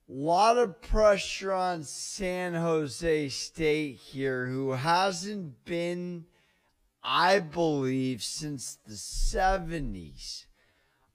A lot of pressure on San Jose State here, who hasn't been, I believe, since the 70s.